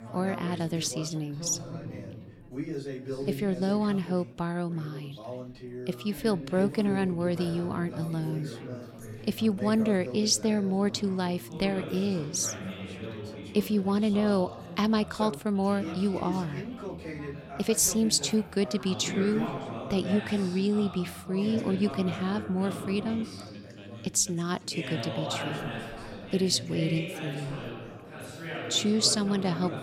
or add other seasonings. If you're low on hope, borrow mine. If you feel broken or unworthy, you aren't alone. If you wonder, is there more to life? There is. If you want to know, am I called for more? You are. If it seems too good to be true that you can really be free or you can have more freedom, it's not too good to be true. It is waiting for you. Choose someone to help